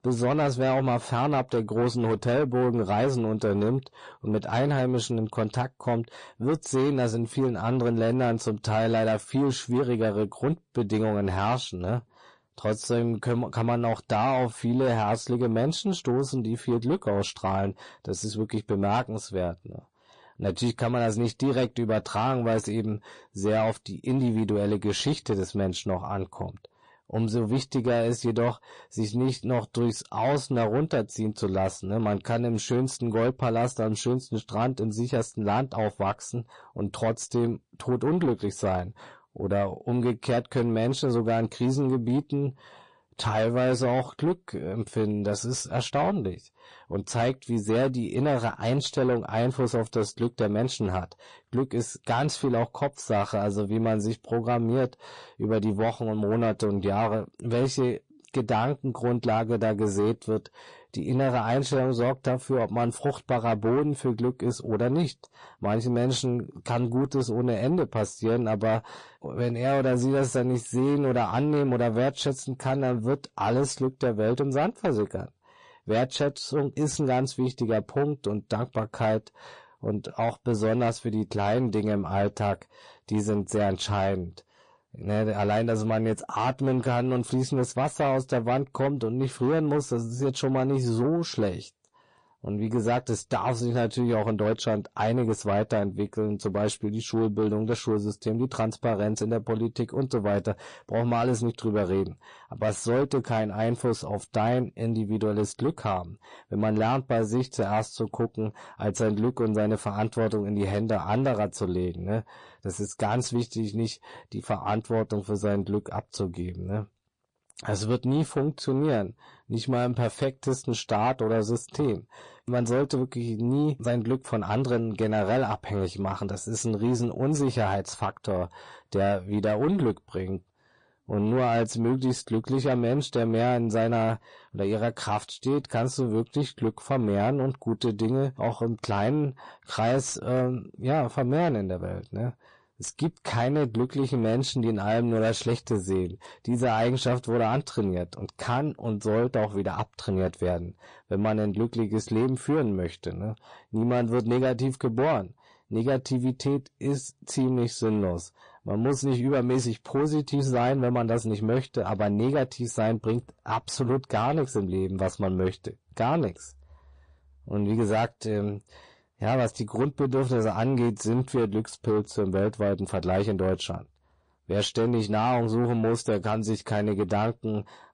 besonders wer auch mal fernab der großen Hotelburgen Reisen unternimmt und mit Einheimischen in Kontakt kommt, wird sehen, dass in vielen anderen Ländern zum Teil leider viel schwierigere Grundbedingungen herrschen. Ne? Trotzdem kann man auch da auf viele herzliche Menschen stoßen, die viel Glück ausstrahlen. Das ist wirklich bemerkenswert. Ne? Natürlich kann man das nicht direkt übertragen, weil es eben sehr auf die individuelle Geschichte des Menschen noch ankommt. Umso wichtiger ist jedoch, sich nicht noch durchs Außen herunterziehen zu lassen. Man kann im schönsten Goldpalast, am schönsten Strand, im sichersten Land aufwachsen und trotzdem todunglücklich sein. Oder umgekehrt können Menschen sogar in Krisengebieten Teilweise auch Glück empfinden. Das ist erstaunlich und zeigt, wie sehr die innere Einstellung Einfluss auf das Glück der Menschen hat. Glück ist ganz viel auch Kopfsache, also wie man sich programmiert über die Wochen und Monate und Jahre, welche. Gedankengrundlage da gesät wird. Die innere Einstellung sorgt dafür, ob man fruchtbarer Boden für Glück ist oder nicht. Manchen Menschen kann Gutes ohne Ende passieren, aber wenn er oder sie das dann nicht sehen oder annehmen oder wertschätzen kann, dann wird alles Glück der Welt im Sand versickern. Wertschätzung ist ein ganz wichtiger Punkt und Dankbarkeit und auch besonders für die kleinen Dinge im Alltag, die sind sehr entscheidend. Ne, allein, dass man jetzt atmen kann und fließendes Wasser aus der Wand kommt und nicht frieren muss, das ist jetzt schon mal nicht so schlecht. Und wie gesagt, es darf sich natürlich auch in Deutschland einiges weiterentwickeln, zum Beispiel die Schulbildung, das Schulsystem, die Transparenz in der Politik und so weiter. Brauchen wir alles nicht drüber reden. Aber es sollte keinen Einfluss auf dein individuelles Glück haben. Wenn man lernt bei sich zuerst zu gucken, als sein Glück und seine Verantwortung in die Hände anderer zu legen, ne? das ist ganz wichtig, nicht die Verantwortung für sein Glück abzugeben. Ne? Es wird nie funktionieren, nicht mal im perfektesten Staat oder System. Man sollte wirklich nie sein Glück von anderen generell abhängig machen. Das ist ein riesen Unsicherheitsfaktor, der wieder Unglück bringt und nur als möglichst glücklicher Mensch, der mehr in seiner oder ihrer Kraft steht, kannst du wirklich Glück vermehren und gute Dinge auch im kleinen Kreis äh, ja vermehren in der Welt ne. Es gibt keine glücklichen Menschen, die in allem nur das Schlechte sehen. Diese Eigenschaft wurde antrainiert und kann und sollte auch wieder abtrainiert werden, wenn man ein glückliches Leben führen möchte. Niemand wird negativ geboren. Negativität ist ziemlich sinnlos. Man muss nicht übermäßig positiv sein, wenn man das nicht möchte, aber negativ sein bringt absolut gar nichts im Leben, was man möchte. Gar nichts. Und wie gesagt, ja, was die Grundbedürfnisse angeht, sind wir Glückspilze im weltweiten Vergleich in Deutschland. Wer ständig Nahrung suchen muss, der kann sich keine Gedanken